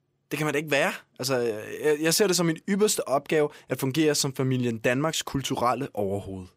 Det kan man da ikke være. Altså, jeg, jeg ser det som min ypperste opgave, at fungere som familien Danmarks kulturelle overhovedet.